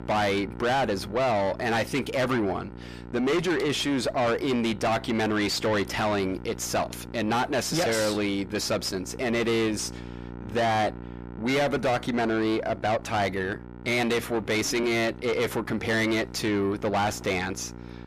by Brad as well, and I think everyone, the major issues are in the documentary storytelling itself, and not necessarily yes. the substance, and it is that. We have a documentary about Tiger. And if we're basing it, if we're comparing it to The Last Dance,